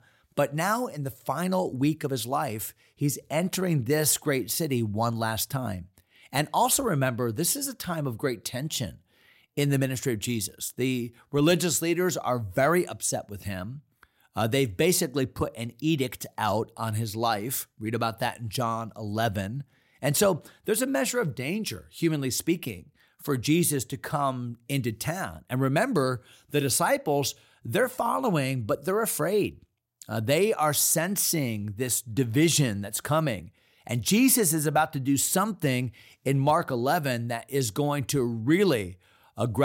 But now, in the final week of his life, he's entering this great city one last time. And also remember, this is a time of great tension in the ministry of Jesus. The religious leaders are very upset with him. Uh, they've basically put an edict out on his life. Read about that in John 11. And so there's a measure of danger, humanly speaking, for Jesus to come into town. And remember, the disciples, they're following, but they're afraid. Uh, they are sensing this division that's coming. And Jesus is about to do something in Mark 11 that is going to really uh,